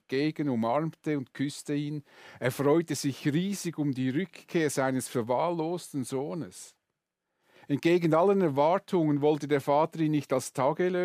umarmte und küßte ihn. Er freute sich riesig um die Rückkehr seines verwahrlosten Sohnes. Entgegen allen Erwartungen wollte der Vater ihn nicht als